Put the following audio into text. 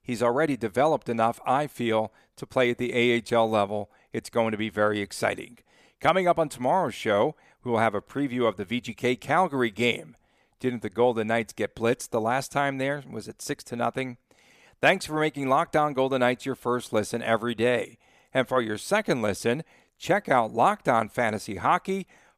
He's already developed enough, I feel, to play at the AHL level. It's going to be very exciting. Coming up on tomorrow's show, we will have a preview of the VGK Calgary game. Didn't the Golden Knights get blitzed the last time there? Was it six to nothing? Thanks for making Lockdown Golden Knights your first listen every day. And for your second listen, check out Lockdown Fantasy Hockey.